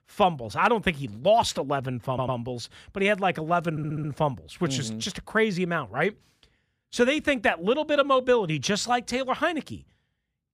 fumbles. I don't think he lost eleven fumbles, but he had like eleven fumbles, which mm-hmm. is just a crazy amount, right? So they think that little bit of mobility, just like Taylor Heineke,